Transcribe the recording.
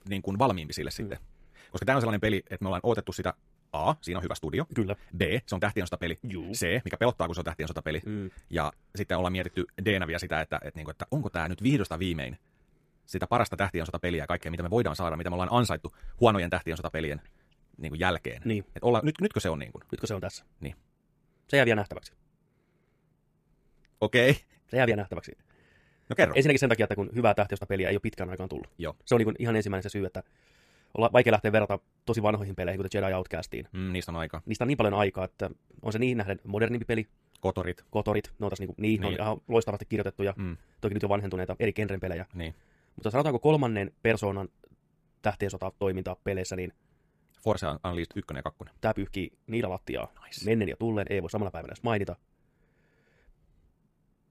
niin kuin valmiimpi sille mm. sitten. Koska tämä on sellainen peli, että me ollaan otettu sitä A, siinä on hyvä studio. Kyllä. B, se on tähtien peli. C, mikä pelottaa, kun se on tähtien peli. Ja sitten ollaan mietitty d sitä, että, että, niinku, että onko tämä nyt vihdoista viimein sitä parasta tähtien peliä ja kaikkea, mitä me voidaan saada, mitä me ollaan ansaittu huonojen tähtien pelien niin kuin jälkeen. Niin. olla, nyt, nytkö se on niin kuin? Nytkö se on tässä? Niin. Se jää vielä nähtäväksi. Okei. Okay. Se jää vielä nähtäväksi. No kerro. Ensinnäkin sen takia, että kun hyvää tähtiosta peliä ei ole pitkään aikaan tullut. Joo. Se on niin kuin ihan ensimmäinen se syy, että olla vaikea lähteä verrata tosi vanhoihin peleihin, kuten Jedi Outcastiin. Mm, niistä on aikaa. Niistä on niin paljon aikaa, että on se niin nähden modernimpi peli. Kotorit. Kotorit, ne on, taas niinku, niin. ne on ihan loistavasti kirjoitettuja, mm. toki nyt jo vanhentuneita, eri kenren pelejä. Niin. Mutta sanotaanko kolmannen persoonan tähtiensota toimintaa peleissä, niin... Force Unleashed on, on 1 ja 2. Tämä pyyhkii niitä lattiaa. Nice. Menneen ja tulleen, ei voi samana päivänä edes mainita.